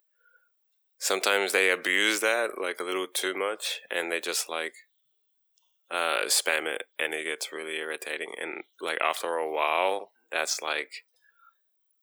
sometimes they abuse that like a little too much and they just like uh, spam it and it gets really irritating. And like after a while, that's like